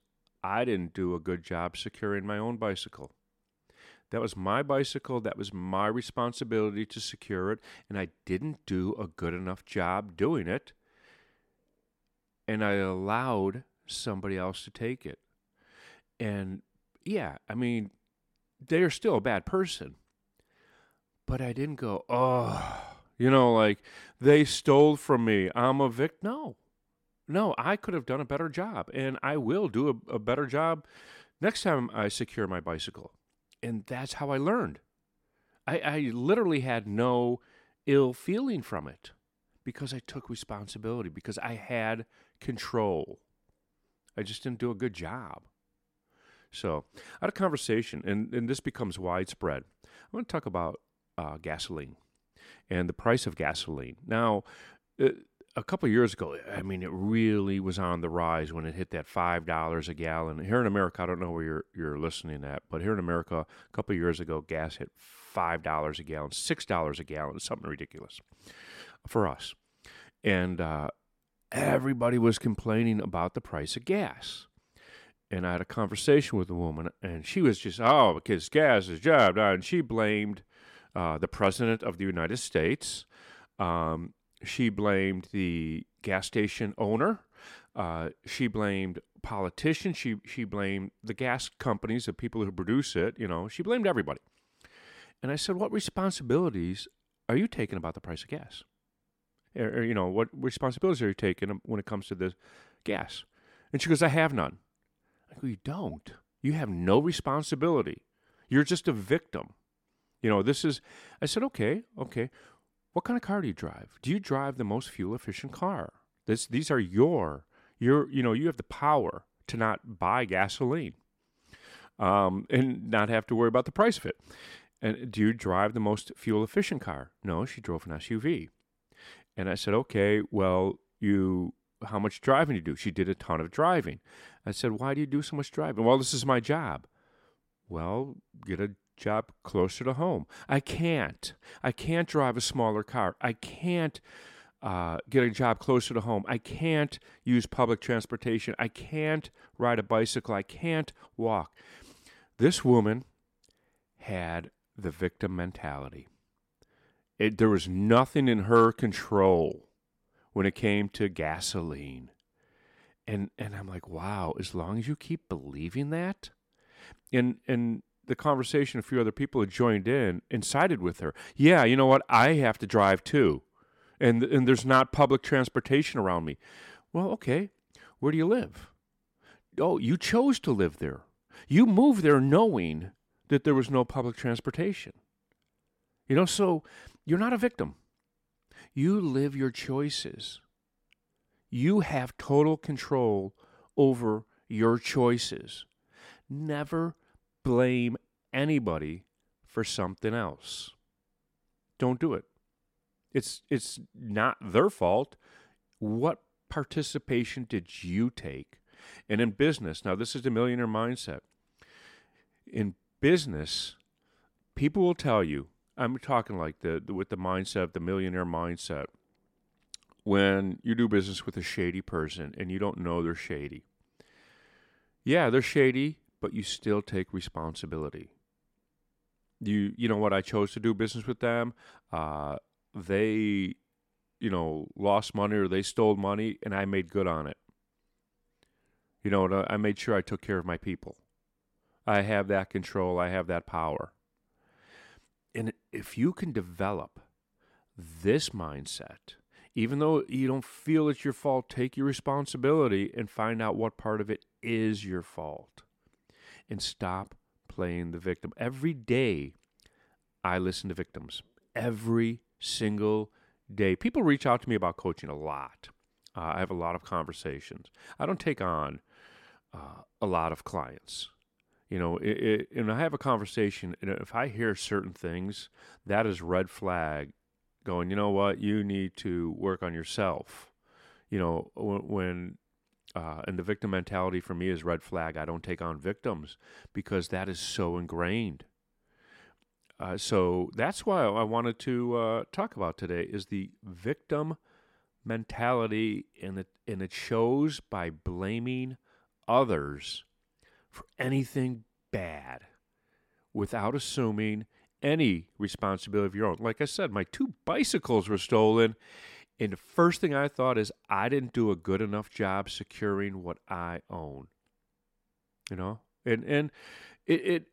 I didn't do a good job securing my own bicycle. That was my bicycle, that was my responsibility to secure it and I didn't do a good enough job doing it. And I allowed somebody else to take it. And yeah, I mean they're still a bad person. But I didn't go, "Oh, you know, like they stole from me. I'm a victim." No. No, I could have done a better job and I will do a, a better job next time I secure my bicycle. And that's how I learned. I, I literally had no ill feeling from it because I took responsibility, because I had control. I just didn't do a good job. So, out of conversation, and, and this becomes widespread, I want to talk about uh, gasoline and the price of gasoline. Now, uh, a couple of years ago, I mean, it really was on the rise when it hit that five dollars a gallon. Here in America, I don't know where you're you're listening at, but here in America, a couple of years ago, gas hit five dollars a gallon, six dollars a gallon, something ridiculous for us, and uh, everybody was complaining about the price of gas. And I had a conversation with a woman, and she was just, "Oh, because gas is job," done. and she blamed uh, the president of the United States. Um, she blamed the gas station owner uh, she blamed politicians she she blamed the gas companies the people who produce it you know she blamed everybody and i said what responsibilities are you taking about the price of gas or, or, you know what responsibilities are you taking when it comes to this gas and she goes i have none i go you don't you have no responsibility you're just a victim you know this is i said okay okay what kind of car do you drive? Do you drive the most fuel efficient car? This, These are your, your you know, you have the power to not buy gasoline um, and not have to worry about the price of it. And do you drive the most fuel efficient car? No, she drove an SUV. And I said, okay, well, you, how much driving do you do? She did a ton of driving. I said, why do you do so much driving? Well, this is my job. Well, get a job closer to home i can't i can't drive a smaller car i can't uh, get a job closer to home i can't use public transportation i can't ride a bicycle i can't walk this woman had the victim mentality it, there was nothing in her control when it came to gasoline and and i'm like wow as long as you keep believing that and and the conversation a few other people had joined in and sided with her yeah you know what i have to drive too and, and there's not public transportation around me well okay where do you live oh you chose to live there you moved there knowing that there was no public transportation you know so you're not a victim you live your choices you have total control over your choices never blame anybody for something else don't do it it's it's not their fault what participation did you take and in business now this is the millionaire mindset in business people will tell you I'm talking like the, the with the mindset the millionaire mindset when you do business with a shady person and you don't know they're shady yeah they're shady but you still take responsibility. You you know what I chose to do business with them. Uh, they you know lost money or they stole money, and I made good on it. You know, I made sure I took care of my people. I have that control. I have that power. And if you can develop this mindset, even though you don't feel it's your fault, take your responsibility and find out what part of it is your fault. And stop playing the victim. Every day, I listen to victims. Every single day, people reach out to me about coaching a lot. Uh, I have a lot of conversations. I don't take on uh, a lot of clients, you know. It, it, and I have a conversation. and If I hear certain things, that is red flag. Going, you know what? You need to work on yourself. You know when. Uh, and the victim mentality for me is red flag i don't take on victims because that is so ingrained uh, so that's why i wanted to uh, talk about today is the victim mentality and it, and it shows by blaming others for anything bad without assuming any responsibility of your own like i said my two bicycles were stolen and the first thing I thought is, I didn't do a good enough job securing what I own. You know? And and it, it,